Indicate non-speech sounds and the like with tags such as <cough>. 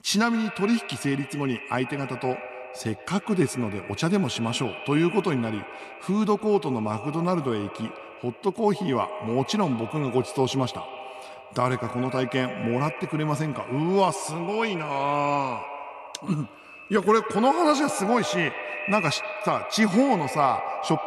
ちなみに取引成立後に相手方とせっかくですのでお茶でもしましょうということになり、フードコートのマクドナルドへ行き、ホットコーヒーはもちろん僕がご馳走しました。誰かこの体験もらってくれませんかうわ、すごいな <laughs> いや、これこの話はすごいし、なんかさ、地方のさ、ショッ